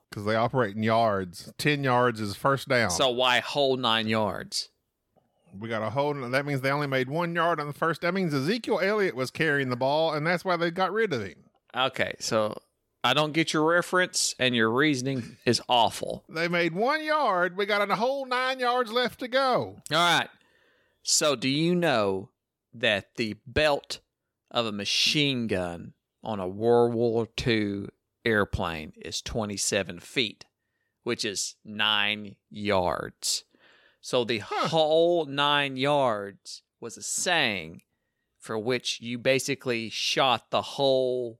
they operate in yards. Ten yards is first down. So why whole nine yards? We got a whole. That means they only made one yard on the first. That means Ezekiel Elliott was carrying the ball, and that's why they got rid of him. Okay, so I don't get your reference, and your reasoning is awful. They made one yard. We got a whole nine yards left to go. All right. So do you know that the belt? Of a machine gun on a World War II airplane is 27 feet, which is nine yards. So the huh. whole nine yards was a saying for which you basically shot the whole